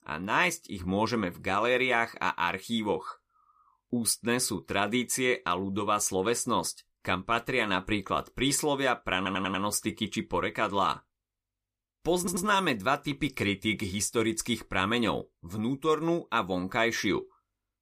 a nájsť ich môžeme v galériách a archívoch. Ústne sú tradície a ľudová slovesnosť, kam patria napríklad príslovia, pranostiky či porekadlá. Poznáme dva typy kritik historických prameňov, vnútornú a vonkajšiu.